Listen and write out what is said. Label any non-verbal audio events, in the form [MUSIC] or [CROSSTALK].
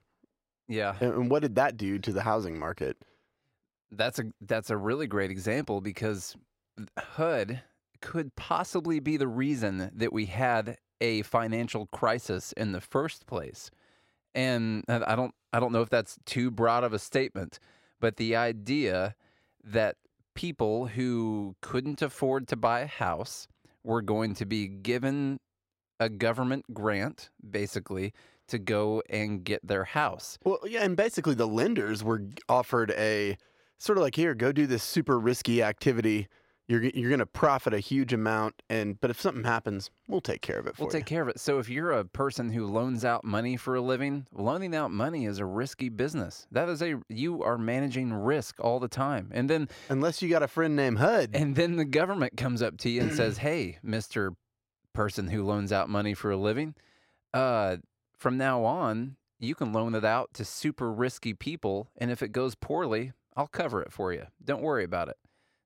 And what did that do to the housing market? That's a that's a really great example because hud could possibly be the reason that we had a financial crisis in the first place. And I don't I don't know if that's too broad of a statement. But the idea that people who couldn't afford to buy a house were going to be given a government grant, basically, to go and get their house. Well, yeah, and basically the lenders were offered a sort of like here, go do this super risky activity. You're, you're gonna profit a huge amount, and but if something happens, we'll take care of it. We'll for you. We'll take care of it. So if you're a person who loans out money for a living, loaning out money is a risky business. That is a you are managing risk all the time, and then unless you got a friend named Hud, and then the government comes up to you and [CLEARS] says, "Hey, Mister, person who loans out money for a living, uh, from now on you can loan it out to super risky people, and if it goes poorly, I'll cover it for you. Don't worry about it."